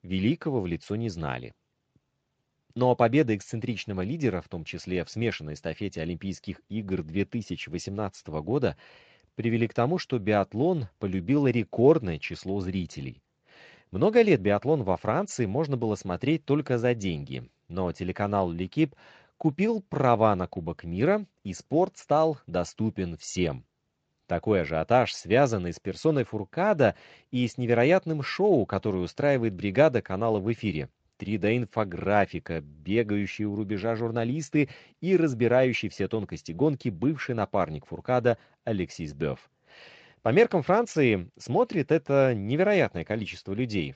великого в лицо не знали. Но победы эксцентричного лидера, в том числе в смешанной эстафете Олимпийских игр 2018 года, привели к тому, что биатлон полюбило рекордное число зрителей. Много лет биатлон во Франции можно было смотреть только за деньги. Но телеканал Лекип купил права на Кубок мира, и спорт стал доступен всем. Такой ажиотаж связан с персоной Фуркада и с невероятным шоу, которое устраивает бригада канала в эфире, 3D-инфографика, бегающие у рубежа журналисты и разбирающий все тонкости гонки бывший напарник Фуркада Алексис Бёв. По меркам Франции смотрит это невероятное количество людей.